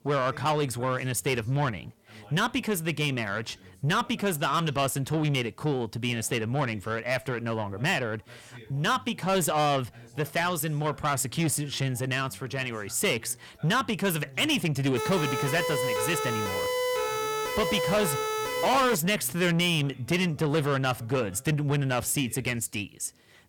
where our colleagues were in a state of mourning. Not because of the gay marriage, not because of the omnibus until we made it cool to be in a state of mourning for it after it no longer mattered, not because of the thousand more prosecutions announced for January 6th, not because of anything to do with COVID, because that doesn't exist anymore, but because ours next to their name didn't deliver enough goods, didn't win enough seats against D's.